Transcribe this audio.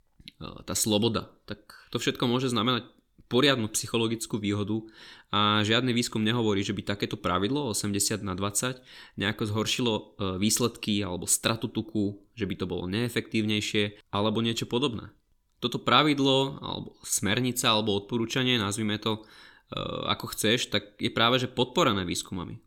tá sloboda, tak to všetko môže znamenať poriadnu psychologickú výhodu a žiadny výskum nehovorí, že by takéto pravidlo 80 na 20 nejako zhoršilo výsledky alebo stratu tuku, že by to bolo neefektívnejšie alebo niečo podobné. Toto pravidlo, alebo smernica, alebo odporúčanie, nazvime to, Uh, ako chceš, tak je práve, že podporané výskumami.